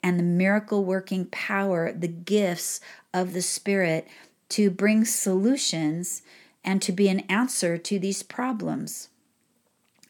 and the miracle working power, the gifts of the Spirit to bring solutions and to be an answer to these problems.